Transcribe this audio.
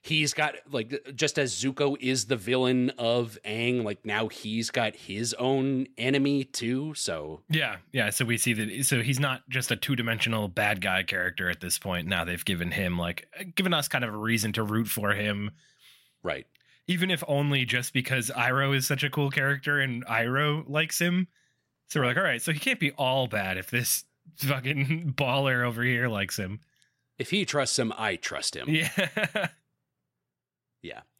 He's got, like, just as Zuko is the villain of Aang, like, now he's got his own enemy, too. So, yeah, yeah. So, we see that. So, he's not just a two dimensional bad guy character at this point. Now, they've given him, like, given us kind of a reason to root for him. Right. Even if only just because Iroh is such a cool character and Iroh likes him. So, we're like, all right, so he can't be all bad if this fucking baller over here likes him. If he trusts him, I trust him. Yeah. Yeah,